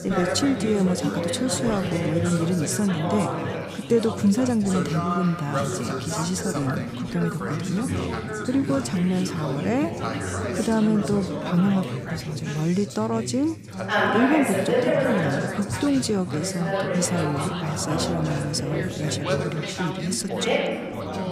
며칠 뒤에 뭐 잠깐도 철수하고 뭐 이런 일은 있었는데 그때도 군사 장비는 대부분 다 이제 기지 시설은 국경에 뒀거든요. 예. 그리고 작년 4월에 그 다음엔 또 방향을 바꿔서 멀리 떨어진 일본 북쪽 태평양이 극동 지역에서 또 미사일 발사 실험을 하면서 러시아가 무력 시위를 했었죠.